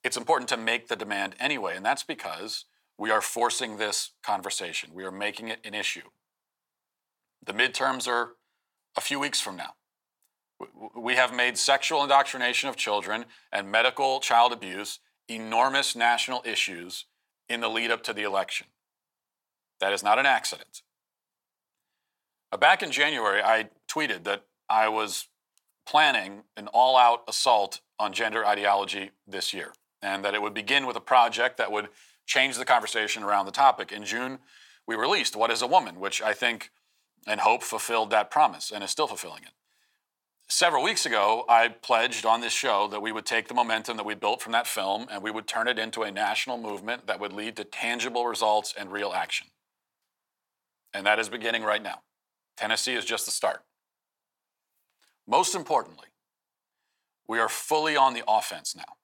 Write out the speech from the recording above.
it's important to make the demand anyway, and that's because we are forcing this conversation, we are making it an issue. The midterms are a few weeks from now. We have made sexual indoctrination of children and medical child abuse enormous national issues in the lead up to the election. That is not an accident. Back in January, I tweeted that I was planning an all out assault on gender ideology this year and that it would begin with a project that would change the conversation around the topic. In June, we released What is a Woman, which I think and hope fulfilled that promise and is still fulfilling it. Several weeks ago, I pledged on this show that we would take the momentum that we built from that film and we would turn it into a national movement that would lead to tangible results and real action. And that is beginning right now. Tennessee is just the start. Most importantly, we are fully on the offense now.